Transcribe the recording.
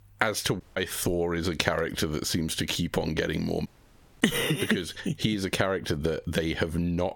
as to why Thor is a character that seems to keep on getting more because he is a character that they have not.